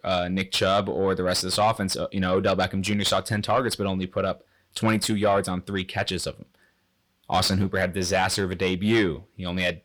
uh, Nick Chubb or the rest of this offense. Uh, you know, Odell Beckham Jr. saw ten targets but only put up twenty-two yards on three catches of them. Austin Hooper had a disaster of a debut. He only had